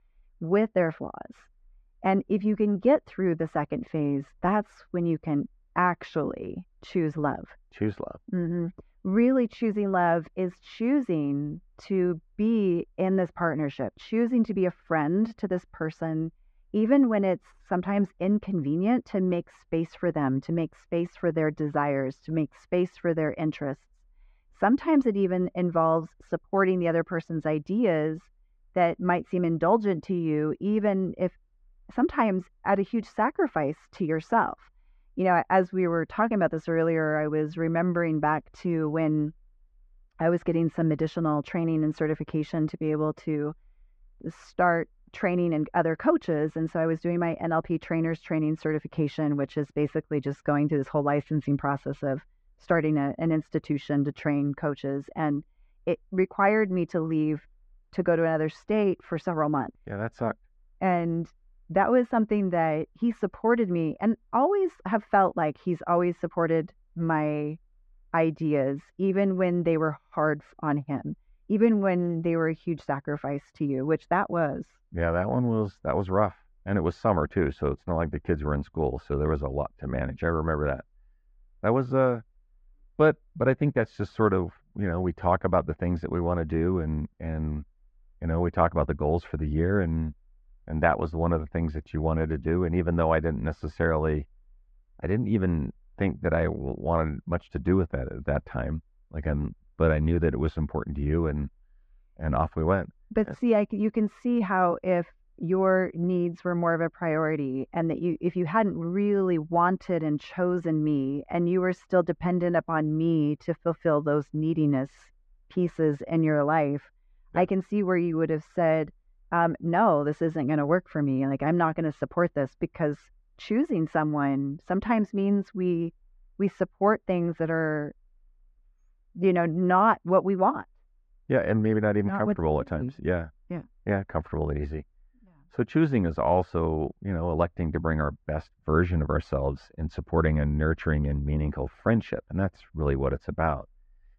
with their flaws and if you can get through the second phase, that's when you can actually choose love. Choose love. Mm-hmm. Really, choosing love is choosing to be in this partnership, choosing to be a friend to this person, even when it's sometimes inconvenient to make space for them, to make space for their desires, to make space for their interests. Sometimes it even involves supporting the other person's ideas that might seem indulgent to you, even if. Sometimes at a huge sacrifice to yourself, you know. As we were talking about this earlier, I was remembering back to when I was getting some additional training and certification to be able to start training and other coaches. And so I was doing my NLP trainers training certification, which is basically just going through this whole licensing process of starting a, an institution to train coaches, and it required me to leave to go to another state for several months. Yeah, that sucked. Not- and that was something that he supported me and always have felt like he's always supported my ideas even when they were hard on him even when they were a huge sacrifice to you which that was yeah that one was that was rough and it was summer too so it's not like the kids were in school so there was a lot to manage i remember that that was uh but but i think that's just sort of you know we talk about the things that we want to do and and you know we talk about the goals for the year and and that was one of the things that you wanted to do. And even though I didn't necessarily, I didn't even think that I wanted much to do with that at that time. Like, I'm, but I knew that it was important to you and, and off we went. But see, I, you can see how if your needs were more of a priority and that you, if you hadn't really wanted and chosen me and you were still dependent upon me to fulfill those neediness pieces in your life, yeah. I can see where you would have said, um, No, this isn't going to work for me. Like I'm not going to support this because choosing someone sometimes means we we support things that are, you know, not what we want. Yeah, and maybe not even not comfortable at times. Yeah, yeah, yeah, comfortable and easy. Yeah. So choosing is also you know electing to bring our best version of ourselves in supporting a nurturing and meaningful friendship, and that's really what it's about.